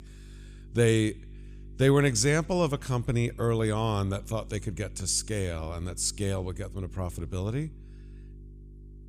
they, they were an example of a company early on that thought they could get to scale and that scale would get them to profitability.